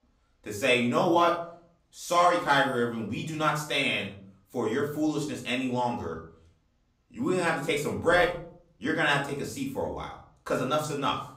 to say you know what sorry kyrie irving we do not stand for your foolishness any longer you're gonna have to take some bread you're gonna have to take a seat for a while because enough's enough